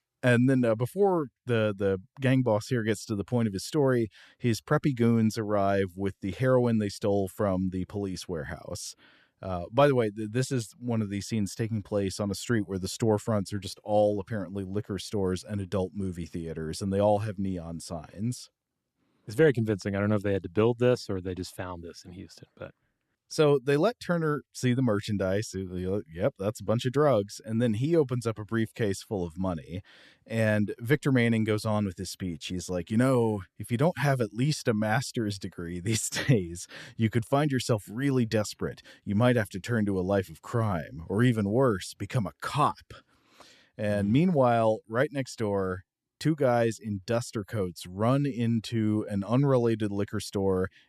and then uh, before the the gang boss here gets to the point of his story his preppy goons arrive with the heroin they stole from the police warehouse uh, by the way th- this is one of these scenes taking place on a street where the storefronts are just all apparently liquor stores and adult movie theaters and they all have neon signs it's very convincing i don't know if they had to build this or they just found this in houston but so they let Turner see the merchandise. Yep, that's a bunch of drugs. And then he opens up a briefcase full of money. And Victor Manning goes on with his speech. He's like, You know, if you don't have at least a master's degree these days, you could find yourself really desperate. You might have to turn to a life of crime, or even worse, become a cop. And meanwhile, right next door, two guys in duster coats run into an unrelated liquor store